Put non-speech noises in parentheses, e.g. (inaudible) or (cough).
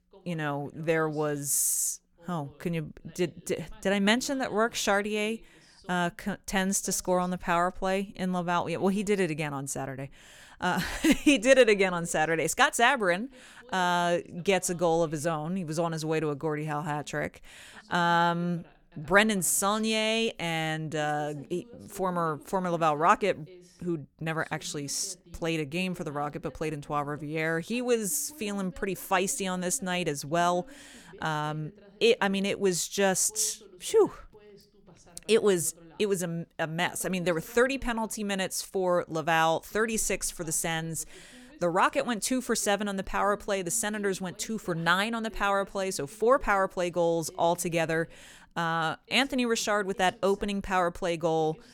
you know, there was oh, can you did did, did I mention that work? Chartier, uh co- tends to score on the power play in Laval? Yeah, well, he did it again on Saturday. Uh (laughs) he did it again on Saturday. Scott Sabron uh gets a goal of his own. He was on his way to a Gordie Howe hat trick. Um Brendan Sonnier and uh, former former Laval Rocket, who never actually played a game for the Rocket, but played in Trois-Rivières, he was feeling pretty feisty on this night as well. Um, it, I mean, it was just, whew, it was it was a a mess. I mean, there were thirty penalty minutes for Laval, thirty six for the Sens. The Rocket went two for seven on the power play. The Senators went two for nine on the power play. So, four power play goals altogether. Uh, Anthony Richard with that opening power play goal.